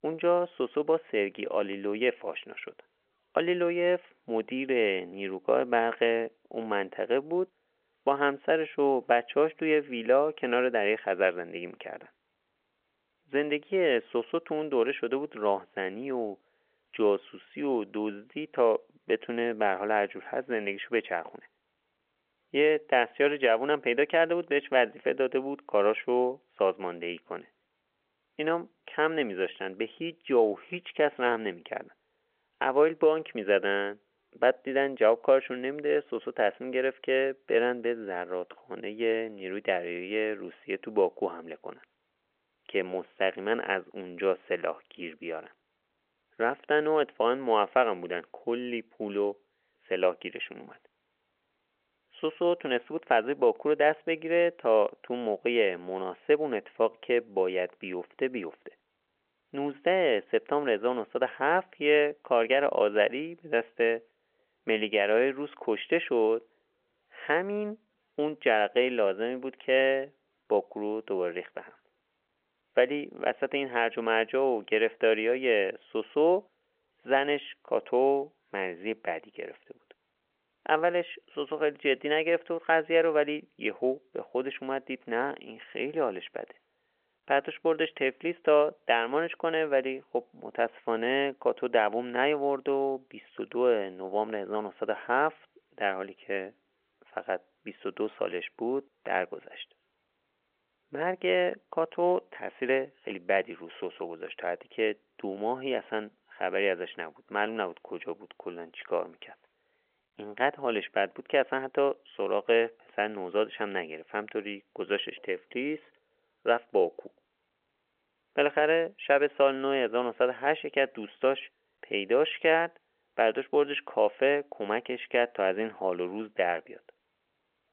اونجا سوسو با سرگی آلیلویف آشنا شد آلیلویف مدیر نیروگاه برق اون منطقه بود با همسرش و بچهاش توی ویلا کنار دریای خزر زندگی میکردن زندگی سوسو تو اون دوره شده بود راهزنی و جاسوسی و دزدی تا بتونه به هر حال هر جور هست زندگیشو بچرخونه. یه دستیار جوانم پیدا کرده بود بهش وظیفه داده بود کاراشو سازماندهی ای کنه. اینا کم نمیذاشتن به هیچ جا و هیچ کس رحم کردن. اوایل بانک میزدن بعد دیدن جواب کارشون نمیده سوسو تصمیم گرفت که برن به زرادخانه نیروی دریایی روسیه تو باکو حمله کنن که مستقیما از اونجا سلاح گیر بیارن. رفتن و اتفاقا موفقم بودن کلی پول و سلاح گیرشون اومد. سوسو تونسته بود فضای باکو رو دست بگیره تا تو موقع مناسب اون اتفاق که باید بیفته بیفته 19 سپتامبر 1907 یه کارگر آذری به دست ملیگرای روس کشته شد همین اون جرقه لازمی بود که باکو رو دوباره ریخ بهم. ولی وسط این هرج و مرجا و گرفتاریای سوسو زنش کاتو مرزی بعدی گرفته بود اولش سوسو خیلی جدی نگرفته بود قضیه رو ولی یهو یه به خودش اومد دید نه این خیلی حالش بده پداش بردش تفلیس تا درمانش کنه ولی خب متاسفانه کاتو دوم نیورد و 22 نوامبر 1907 در حالی که فقط 22 سالش بود درگذشت مرگ کاتو تاثیر خیلی بدی رو سوسو گذاشت تا که دو ماهی اصلا خبری ازش نبود معلوم نبود کجا بود کلا چیکار میکرد اینقدر حالش بد بود که اصلا حتی سراغ پسر نوزادش هم نگرفت همطوری گذاشتش تفلیس رفت باکو بالاخره شب سال 9908 یکی از دوستاش پیداش کرد برداش بردش کافه کمکش کرد تا از این حال و روز در بیاد